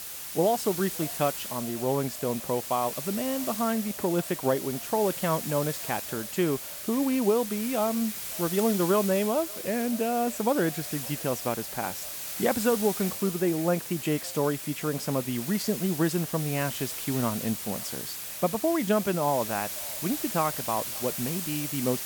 We'll also briefly touch on the Rolling Stone profile of the man behind the prolific right wing troll account known as CatTurd2, who we will be um, revealing the real name of and uh, some other interesting details about his past. The episode will conclude with a lengthy Jake story featuring some of the recently risen from the ashes QAnon influencers. But before we jump into all of that, we need to talk about what may be the most